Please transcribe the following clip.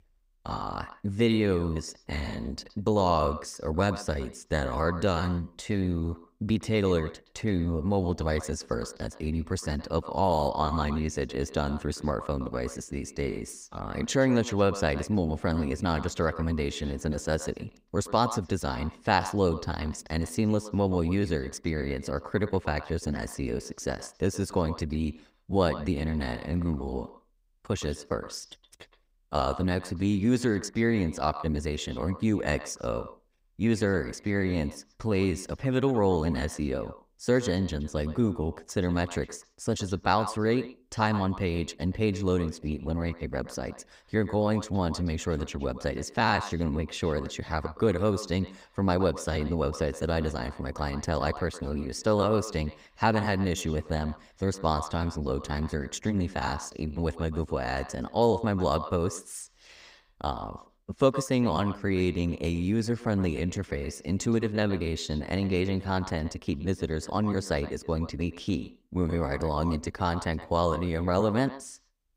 uh, videos and blogs or websites that are done to. Be tailored to mobile devices first, as 80% of all online usage is done through smartphone devices these days. Uh, ensuring that your website is mobile friendly is not just a recommendation, it's a necessity. Responsive design, fast load times, and a seamless mobile user experience are critical factors in SEO success. This is going to be what the internet and Google pushes first. Uh, the next would be user experience optimization or UXO. User experience plays a pivotal role in SEO. Search engines like Google consider metrics such as a bounce rate, time on page, and page loading speed when ranking websites. You're going to want to make sure that your website is fast. You're going to make sure that you have a good hosting for my website and the websites that I design for my clientele. I personally use Stella Hosting, haven't had an issue with them. The response times and load times are extremely fast, even with my Google ads and all of my blog posts. Oh. Focusing on creating a user friendly interface, intuitive navigation, and engaging content to keep visitors on your site is going to be key. Moving right along into content quality and relevance,